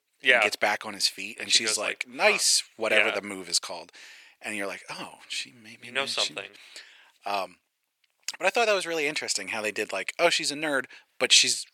and gets back on his feet and, and she she's like, like nice uh, whatever yeah. the move is called and you're like oh she made me you know mention. something um but I thought that was really interesting how they did like oh she's a nerd but she's